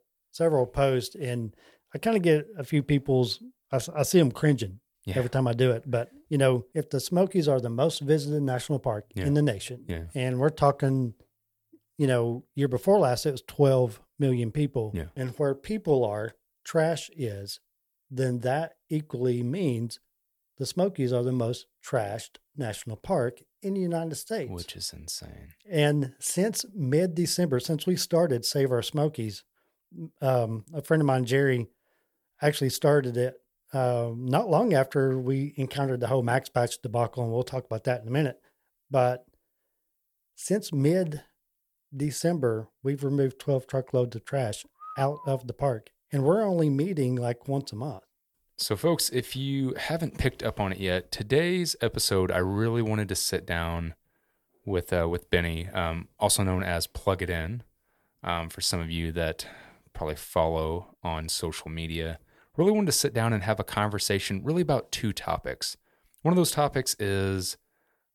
Several posts, and I kind of get a few people's, I, I see them cringing yeah. every time I do it. But, you know, if the Smokies are the most visited national park yeah. in the nation, yeah. and we're talking, you know, year before last, it was 12 million people, yeah. and where people are, trash is, then that equally means the Smokies are the most trashed national park in the United States. Which is insane. And since mid December, since we started Save Our Smokies, um, a friend of mine, Jerry, actually started it uh, not long after we encountered the whole Max Patch debacle, and we'll talk about that in a minute. But since mid December, we've removed 12 truckloads of trash out of the park, and we're only meeting like once a month. So, folks, if you haven't picked up on it yet, today's episode, I really wanted to sit down with, uh, with Benny, um, also known as Plug It In, um, for some of you that probably follow on social media really wanted to sit down and have a conversation really about two topics one of those topics is